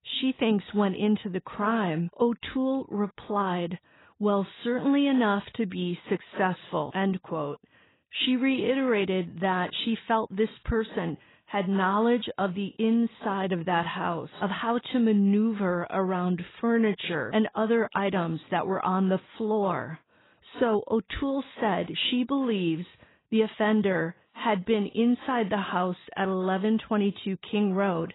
she thinks went into the crime, O'Toole replied, Well, certainly enough to be successful. End quote. She reiterated that she felt this person had knowledge of the inside of that house, of how to maneuver around furniture and other items that were on the floor. So O'Toole said she believes the offender had been inside the house at 1122 King Road